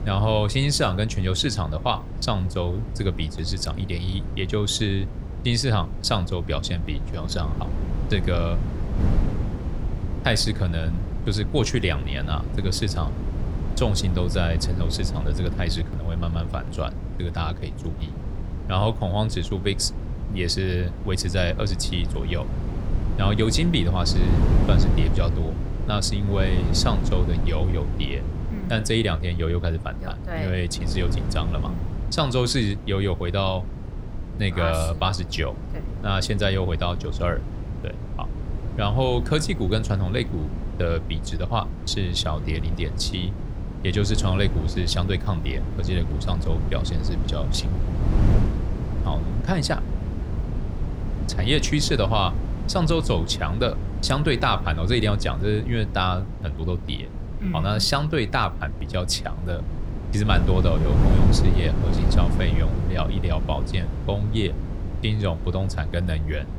然后新兴市场跟全球市场的话，上周这个比值是涨一点一，也就是新兴市场上周表现比全球市场好。这个态势可能就是过去两年呐、啊，这个市场重心都在成熟市场的这个态势可能会慢慢反转，这个大家可以注意。然后恐慌指数 VIX 也是维持在二十七左右、嗯。然后油金比的话是算是跌比较多，那是因为上周的油有跌，嗯，但这一两天油又开始反弹对，因为情绪又紧张了嘛。嗯、上周是油有回到那个八十九，对，那现在又回到九十二。对，好，然后科技股跟传统类股的比值的话是小跌零点七，也就是传统类股是相对抗跌，科技类股上周表现是比较辛苦哦。好，我们看一下产业趋势的话，上周走强的相对大盘哦，这一定要讲，就是因为大家很多都跌、嗯，好，那相对大盘比较强的其实蛮多的、哦，有公用事业、核心消费、原物料、医疗保健、工业、金融、不动产跟能源。